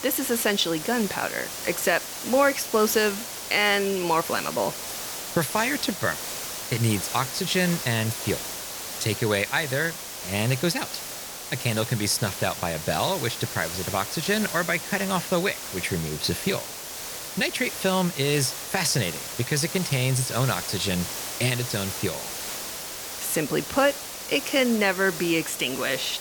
this is essentially gunpowder, except more explosive and more flammable. For fire to burn, it needs oxygen and fuel. Take away either and it goes out. A candle can be snuffed out by a bell, which deprives it of oxygen, or by cutting off the wick, which removes the fuel. Nitrate film is fascinating because it contains its own oxygen and its own fuel. Simply put, it can never be